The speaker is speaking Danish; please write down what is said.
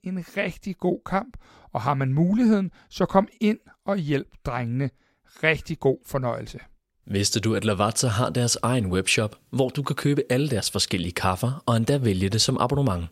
en rigtig god kamp, og har man muligheden, så kom ind og hjælp drengene. Rigtig god fornøjelse. Vidste du at Lavazza har deres egen webshop, hvor du kan købe alle deres forskellige kaffer og endda vælge det som abonnement.